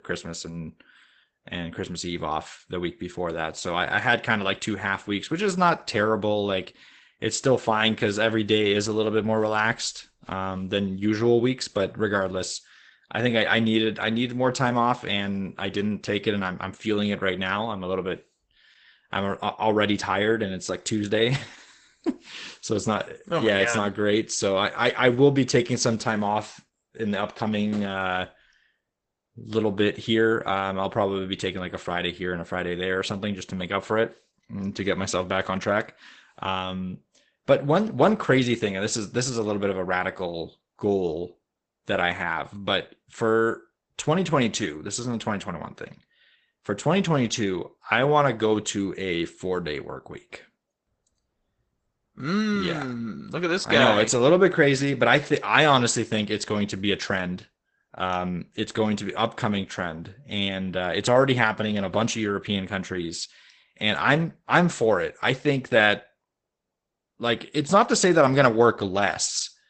Christmas and and Christmas Eve off the week before that. So I, I had kind of like two half weeks, which is not terrible. Like it's still fine because every day is a little bit more relaxed um, than usual weeks. But regardless, I think I, I needed I needed more time off, and I didn't take it, and I'm I'm feeling it right now. I'm a little bit I'm already tired, and it's like Tuesday. so it's not oh, yeah, yeah it's not great so I, I i will be taking some time off in the upcoming uh little bit here um i'll probably be taking like a friday here and a friday there or something just to make up for it and to get myself back on track um but one one crazy thing and this is this is a little bit of a radical goal that i have but for 2022 this isn't a 2021 thing for 2022 i want to go to a four day work week Mm, yeah, look at this guy. I know, it's a little bit crazy, but I th- I honestly think it's going to be a trend. Um, it's going to be upcoming trend and uh, it's already happening in a bunch of European countries and I'm I'm for it. I think that like it's not to say that I'm gonna work less.